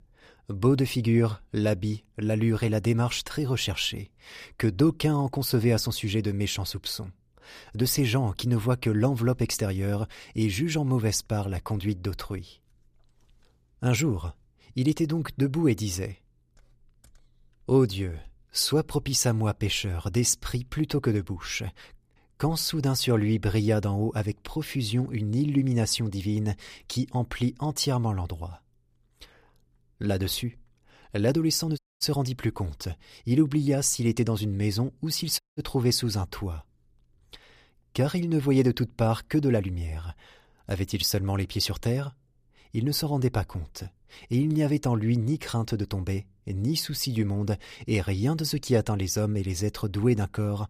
beau de figure, l'habit, l'allure et la démarche très recherchés, que d'aucuns en concevaient à son sujet de méchants soupçons, de ces gens qui ne voient que l'enveloppe extérieure et jugent en mauvaise part la conduite d'autrui. Un jour, il était donc debout et disait Ô oh Dieu, sois propice à moi, pécheur, d'esprit plutôt que de bouche, quand soudain sur lui brilla d'en haut avec profusion une illumination divine qui emplit entièrement l'endroit. Là-dessus, l'adolescent ne se rendit plus compte. Il oublia s'il était dans une maison ou s'il se trouvait sous un toit. Car il ne voyait de toutes parts que de la lumière. Avait-il seulement les pieds sur terre? Il ne s'en rendait pas compte. Et il n'y avait en lui ni crainte de tomber, ni souci du monde, et rien de ce qui atteint les hommes et les êtres doués d'un corps